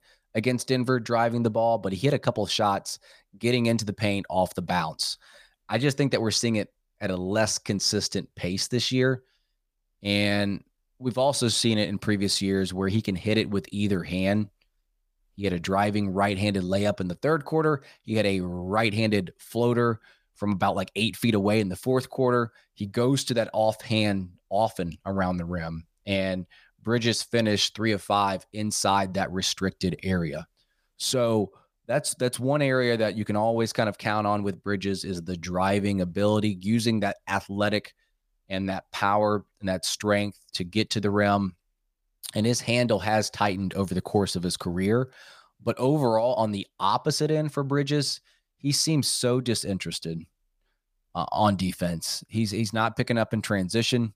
against Denver driving the ball, but he hit a couple of shots getting into the paint off the bounce. I just think that we're seeing it at a less consistent pace this year and we've also seen it in previous years where he can hit it with either hand he had a driving right-handed layup in the third quarter he had a right-handed floater from about like eight feet away in the fourth quarter he goes to that offhand often around the rim and bridges finished three of five inside that restricted area so that's that's one area that you can always kind of count on with bridges is the driving ability using that athletic and that power and that strength to get to the rim, and his handle has tightened over the course of his career. But overall, on the opposite end for Bridges, he seems so disinterested uh, on defense. He's he's not picking up in transition.